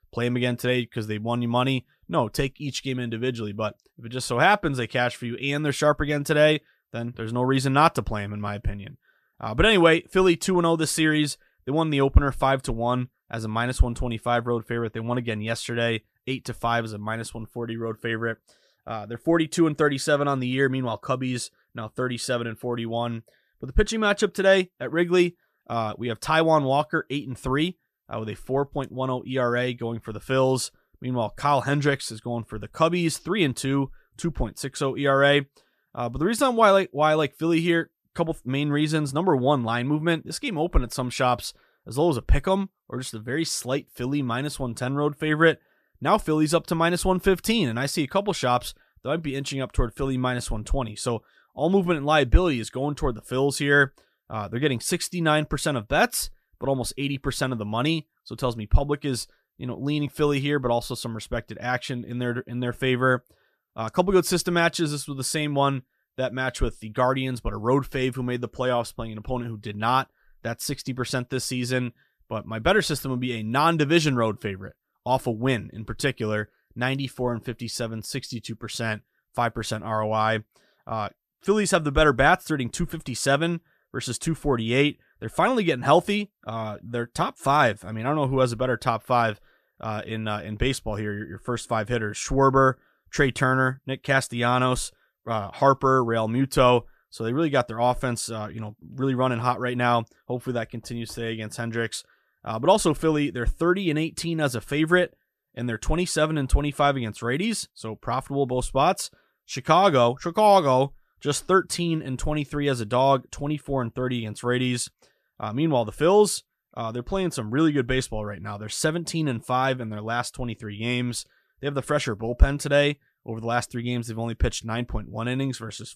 play them again today because they won you money. No, take each game individually. But if it just so happens they cash for you and they're sharp again today, then there's no reason not to play them, in my opinion. Uh, but anyway, Philly two and zero this series. They won the opener five one as a minus one twenty five road favorite. They won again yesterday eight five as a minus one forty road favorite. Uh, they're forty two and thirty seven on the year. Meanwhile, Cubbies. Now thirty-seven and forty-one, but the pitching matchup today at Wrigley, Uh, we have Taiwan Walker eight and three uh, with a four point one zero ERA going for the fills. Meanwhile, Kyle Hendricks is going for the Cubbies three and two two point six zero ERA. Uh, But the reason why I like, why I like Philly here, a couple of main reasons. Number one, line movement. This game opened at some shops as low as a pick'em or just a very slight Philly minus one ten road favorite. Now Philly's up to minus one fifteen, and I see a couple shops that might be inching up toward Philly minus one twenty. So all movement and liability is going toward the fills here. Uh, they're getting 69% of bets, but almost 80% of the money. So it tells me public is, you know, leaning Philly here, but also some respected action in their in their favor. Uh, a couple of good system matches. This was the same one that match with the Guardians, but a road fave who made the playoffs playing an opponent who did not. That's 60% this season. But my better system would be a non-division road favorite off a win in particular. 94 and 57, 62%, 5% ROI. Uh, Phillies have the better bats, starting two fifty seven versus two forty eight. They're finally getting healthy. Uh, their top five. I mean, I don't know who has a better top five uh, in uh, in baseball here. Your, your first five hitters: Schwerber, Trey Turner, Nick Castellanos, uh, Harper, Real Muto. So they really got their offense. Uh, you know, really running hot right now. Hopefully that continues today against Hendricks. Uh, but also Philly, they're thirty and eighteen as a favorite, and they're twenty seven and twenty five against Righties, So profitable both spots. Chicago, Chicago. Just thirteen and twenty-three as a dog, twenty-four and thirty against Rays. Uh, meanwhile, the Phils—they're uh, playing some really good baseball right now. They're seventeen and five in their last twenty-three games. They have the fresher bullpen today. Over the last three games, they've only pitched nine point one innings versus